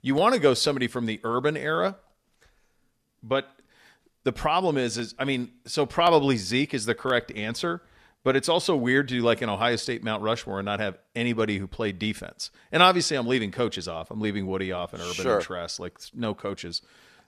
You want to go somebody from the urban era, but the problem is, is I mean, so probably Zeke is the correct answer. But it's also weird to do like in Ohio State Mount Rushmore and not have anybody who played defense. And obviously, I'm leaving coaches off. I'm leaving Woody off and Urban sure. Tress. Like no coaches.